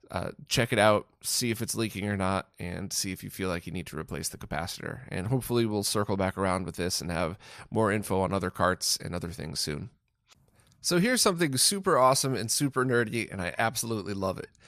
check it out, see if it's leaking or not, and see if you feel like you need to replace the capacitor. And hopefully, we'll circle back around with this and have more info on other carts and other things soon. So here's something super awesome and super nerdy, and I absolutely love it.